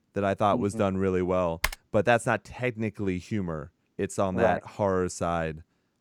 that I thought mm-hmm. was done really well, but that's not technically humor. It's on right. that horror side.